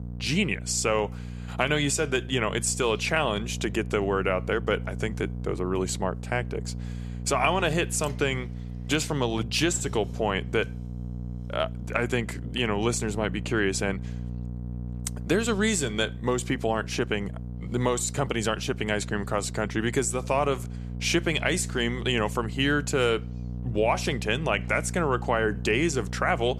genius so I know you said that you know it's still a challenge to get the word out there, but I think that those are really smart tactics. So I want to hit something just from a logistical point that uh, I think you know listeners might be curious. And there's a reason that most people aren't shipping, the most companies aren't shipping ice cream across the country because the thought of shipping ice cream, you know, from here to Washington, like that's going to require days of travel.